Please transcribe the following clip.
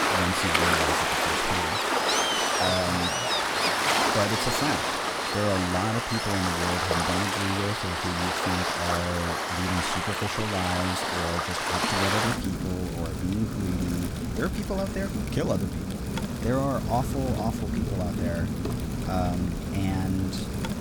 once you realize it the first time. Um, but it's a fact. There are a lot of people in the world who you don't agree with, or who you think are leading superficial lives, or just out to get other people, or are being greedy. There are people out there who kill other people. There are mm-hmm. awful, awful people out there. Um, and